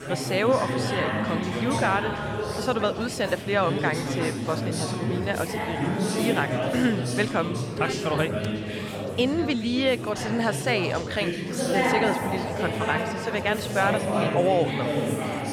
reserveofficer i den kongelige livgarde, og så har du været udsendt af flere omgange til Bosnien-Herzegovina og til Irak. Velkommen. Tak skal du have. Inden vi lige går til den her sag omkring den sikkerhedspolitiske konference, så vil jeg gerne spørge dig sådan helt overordnet.